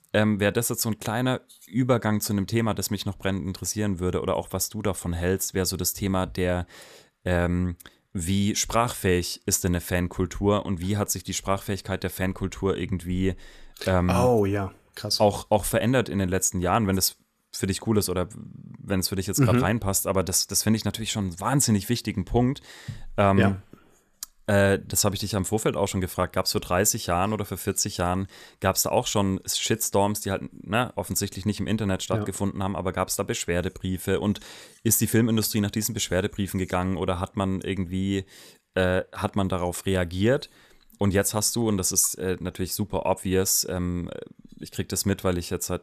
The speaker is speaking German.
ja. ähm, wäre das jetzt so ein kleiner Übergang zu einem Thema, das mich noch brennend interessieren würde oder auch was du davon hältst. Wäre so das Thema der, ähm, wie sprachfähig ist denn eine Fankultur und wie hat sich die Sprachfähigkeit der Fankultur irgendwie ähm, oh, ja. Krass. Auch, auch verändert in den letzten Jahren, wenn das für dich cool ist oder wenn es für dich jetzt gerade mhm. reinpasst, aber das, das finde ich natürlich schon einen wahnsinnig wichtigen Punkt. Ähm, ja. äh, das habe ich dich am ja Vorfeld auch schon gefragt. Gab es vor 30 Jahren oder vor 40 Jahren, gab es da auch schon Shitstorms, die halt ne, offensichtlich nicht im Internet stattgefunden ja. haben, aber gab es da Beschwerdebriefe und ist die Filmindustrie nach diesen Beschwerdebriefen gegangen oder hat man irgendwie, äh, hat man darauf reagiert? Und jetzt hast du, und das ist äh, natürlich super obvious, ähm, ich krieg das mit, weil ich jetzt